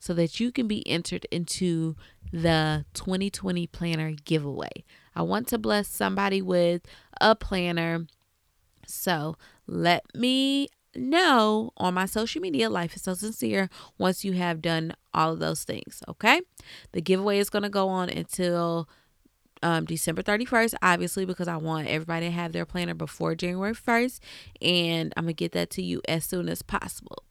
so that you can be entered into. The 2020 planner giveaway. I want to bless somebody with a planner, so let me know on my social media. Life is so sincere. Once you have done all of those things, okay. The giveaway is going to go on until um, December 31st, obviously, because I want everybody to have their planner before January 1st, and I'm gonna get that to you as soon as possible.